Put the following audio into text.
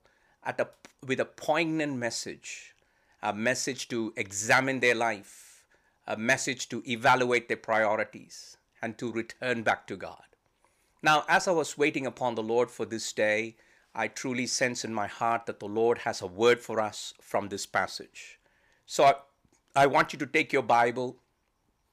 at a, with a poignant message a message to examine their life, a message to evaluate their priorities, and to return back to God. Now, as I was waiting upon the Lord for this day, I truly sense in my heart that the Lord has a word for us from this passage. So I, I want you to take your Bible,